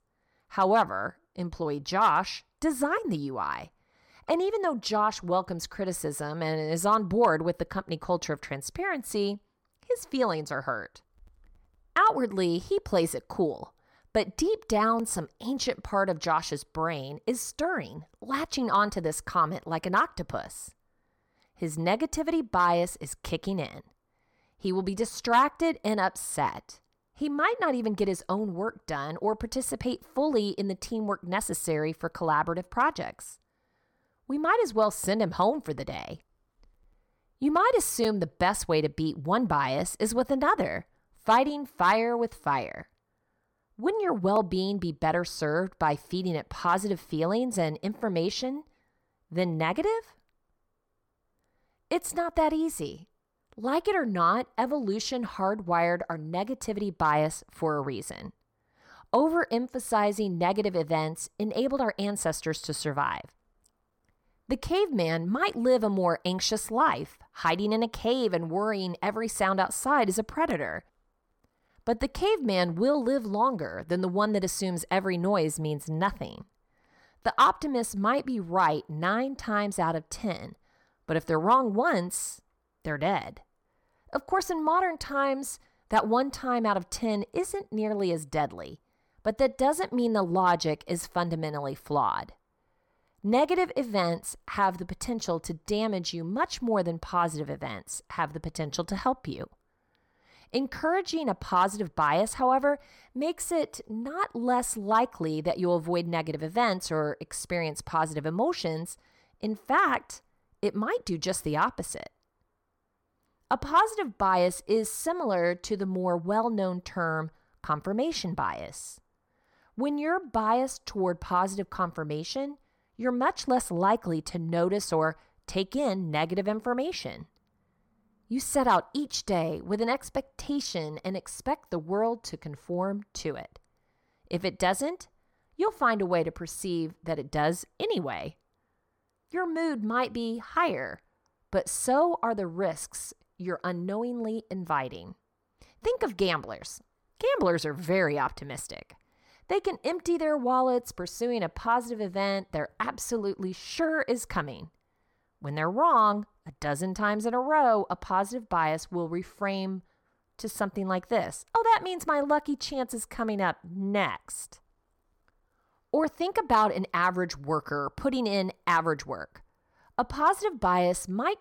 however employee josh designed the ui and even though josh welcomes criticism and is on board with the company culture of transparency his feelings are hurt outwardly he plays it cool but deep down some ancient part of josh's brain is stirring latching onto this comment like an octopus his negativity bias is kicking in he will be distracted and upset He might not even get his own work done or participate fully in the teamwork necessary for collaborative projects. We might as well send him home for the day. You might assume the best way to beat one bias is with another, fighting fire with fire. Wouldn't your well being be better served by feeding it positive feelings and information than negative? It's not that easy. Like it or not, evolution hardwired our negativity bias for a reason. Overemphasizing negative events enabled our ancestors to survive. The caveman might live a more anxious life, hiding in a cave and worrying every sound outside is a predator. But the caveman will live longer than the one that assumes every noise means nothing. The optimist might be right nine times out of ten, but if they're wrong once, they're dead. Of course, in modern times, that one time out of 10 isn't nearly as deadly, but that doesn't mean the logic is fundamentally flawed. Negative events have the potential to damage you much more than positive events have the potential to help you. Encouraging a positive bias, however, makes it not less likely that you'll avoid negative events or experience positive emotions. In fact, it might do just the opposite. A positive bias is similar to the more well known term confirmation bias. When you're biased toward positive confirmation, you're much less likely to notice or take in negative information. You set out each day with an expectation and expect the world to conform to it. If it doesn't, you'll find a way to perceive that it does anyway. Your mood might be higher, but so are the risks. You're unknowingly inviting. Think of gamblers. Gamblers are very optimistic. They can empty their wallets pursuing a positive event they're absolutely sure is coming. When they're wrong, a dozen times in a row, a positive bias will reframe to something like this Oh, that means my lucky chance is coming up next. Or think about an average worker putting in average work. A positive bias might